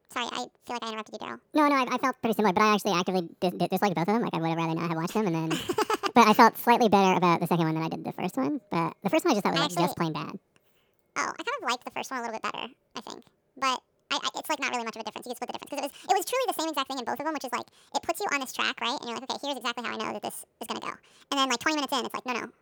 sorry i feel like i interrupted you daryl no no I, I felt pretty similar but i actually actively dis- dis- disliked both of them like i would have rather not have watched them and then but i felt slightly better about the second one than i did the first one but the first one i just thought was I like actually, just plain bad oh i kind of liked the first one a little bit better i think but I, I it's like not really much of a difference. You could split the difference because it was it was truly the same exact thing in both of them, which is like it puts you on this track, right? And you're like, okay, here's exactly how I know that this is gonna go. And then like 20 minutes in, it's like, no, no,